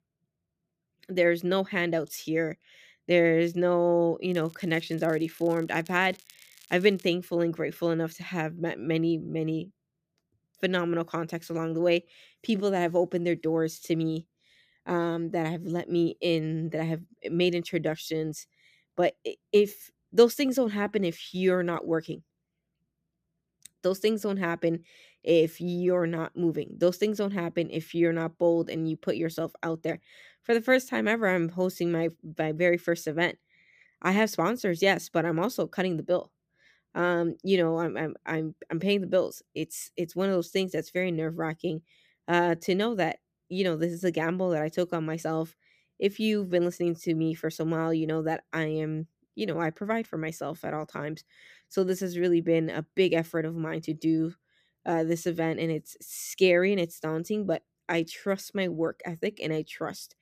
there's no handouts here there's no you know connections already formed i've had i've been thankful and grateful enough to have met many many phenomenal contacts along the way people that have opened their doors to me um that have let me in that i have made introductions but if those things don't happen if you're not working those things don't happen if you're not moving. Those things don't happen if you're not bold and you put yourself out there. For the first time ever I'm hosting my my very first event. I have sponsors, yes, but I'm also cutting the bill. Um, you know, I'm I'm I'm, I'm paying the bills. It's it's one of those things that's very nerve-wracking uh to know that, you know, this is a gamble that I took on myself. If you've been listening to me for some while, you know that I am you know, I provide for myself at all times. So, this has really been a big effort of mine to do uh, this event. And it's scary and it's daunting, but I trust my work ethic and I trust